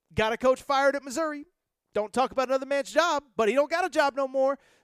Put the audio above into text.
got a coach fired at Missouri. Don't talk about another man's job, but he don't got a job no more.